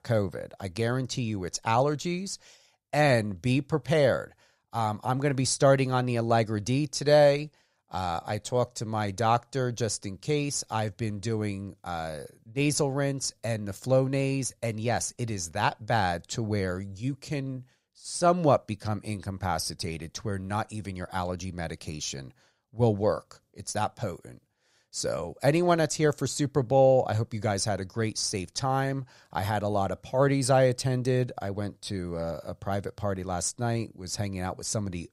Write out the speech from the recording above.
COVID. I guarantee you it's allergies, and be prepared. Um, I'm gonna be starting on the Allegra D today. Uh, I talked to my doctor just in case. I've been doing uh, nasal rinse and the flow naze. And yes, it is that bad to where you can somewhat become incapacitated, to where not even your allergy medication will work. It's that potent. So, anyone that's here for Super Bowl, I hope you guys had a great, safe time. I had a lot of parties I attended. I went to a, a private party last night. Was hanging out with some of the